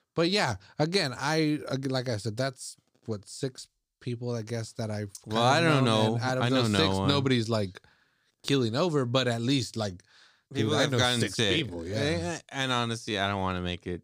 But yeah, again, I, like I said, that's what six. People, I guess that I. Well, I don't them. know. I don't know. Six, no nobody's like killing over, but at least like people. I've gotten six people, yeah. And, and honestly, I don't want to make it